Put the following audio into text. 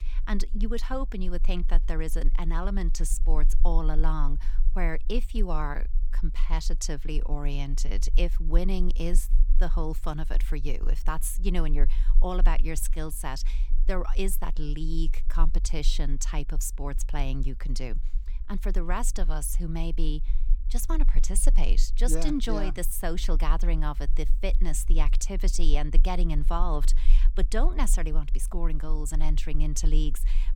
And you would hope and you would think that there is an element to sports all along where if you are competitively oriented, if winning is the the whole fun of it for you. If that's, you know, and you're all about your skill set, there is that league competition type of sports playing you can do. And for the rest of us who maybe just want to participate, just yeah, enjoy yeah. the social gathering of it, the fitness, the activity, and the getting involved, but don't necessarily want to be scoring goals and entering into leagues,